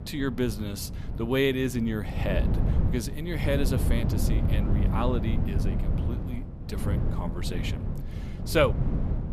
to your business the way it is in your head because in your head is a fantasy and reality is a completely different conversation. So,